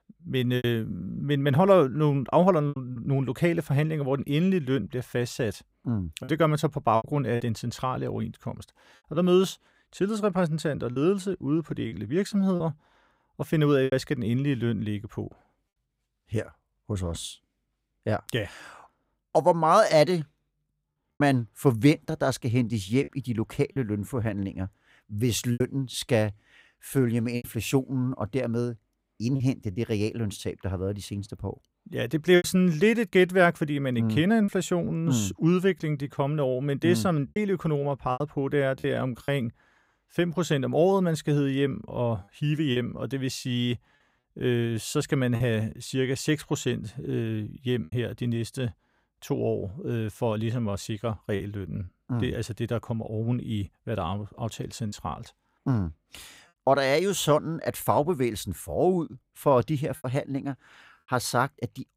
men, øh, men man holder nogle, afholder nogle lokale forhandlinger, hvor den endelige løn bliver fastsat. Mm. Og det gør man så på baggrund af den centrale overenskomst. Og der mødes tillidsrepræsentanter og ledelse ude på de enkelte virksomheder og finder ud af, hvad skal den endelige løn ligge på her hos os. Ja. ja. Og hvor meget er det, man forventer, der skal hentes hjem i de lokale lønforhandlinger? hvis lønnen skal følge med inflationen og dermed indhente det reallønstab, der har været de seneste par år? Ja, det blev sådan lidt et gætværk, fordi man ikke mm. kender inflationens mm. udvikling de kommende år, men det som en del økonomer pegede på, det er, det er omkring 5% om året, man skal hedde hjem og hive hjem, og det vil sige, øh, så skal man have cirka 6% hjem her de næste to år øh, for ligesom at sikre reallønnen. Mm. Det er altså det, der kommer oven i, hvad der er aftalt centralt. Mm. Og der er jo sådan, at fagbevægelsen forud for de her forhandlinger har sagt, at de